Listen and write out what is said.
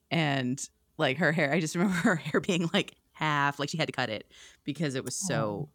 and like her hair, I just remember her hair being like half, like she had to cut it because it was so.